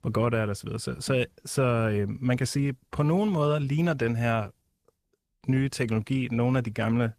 godt det er osv. Så, så, så, så man kan sige, at på nogle måder ligner den her nye teknologi nogle af de gamle